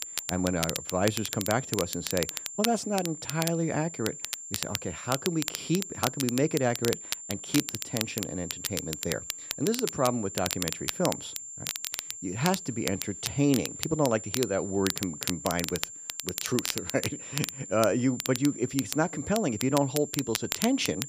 and when our advisors come back to us and say well that's not entirely accurate we say, okay, how can we keep, how can we make it accurate and keep the tension and entertainment there? And this is the problem with documentary films, right? It has to be entertaining. People don't like to hear that word com- combined with, with truth, right? Uh, you, but you, if you, it's not compelling, if you don't hold people's attention,